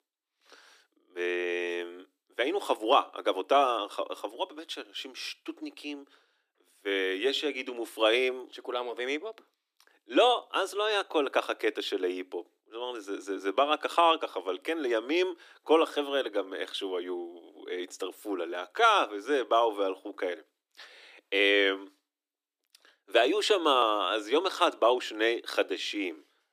ו- והיינו חבורה, אגב, אותה ח... חבורה באמת של אנשים שטותניקים, ויש שיגידו מופרעים. שכולם אוהבים היפ-הופ? לא, אז לא היה כל כך הקטע של היפ-הופ. זה, זה, זה בא רק אחר כך, אבל כן, לימים, כל החבר'ה האלה גם איכשהו היו, הצטרפו ללהקה וזה, באו והלכו כאלה. והיו שם, אז יום אחד באו שני חדשים.